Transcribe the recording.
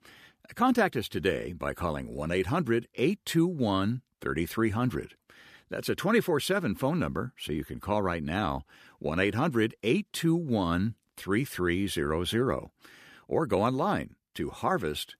Contact us today by calling 1-800-821-3300. That's a 24 7 phone number, so you can call right now 1 800 821 3300 or go online to